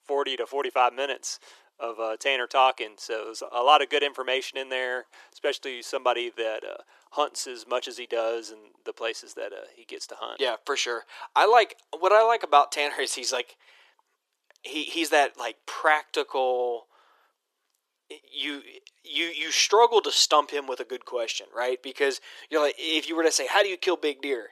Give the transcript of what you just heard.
40 to 45 minutes of uh, Tanner talking. So there's a lot of good information in there, especially somebody that uh, hunts as much as he does and the places that uh, he gets to hunt. Yeah, for sure. I like what I like about Tanner is he's like he he's that like practical you you you struggle to stump him with a good question, right? Because you're like if you were to say how do you kill big deer?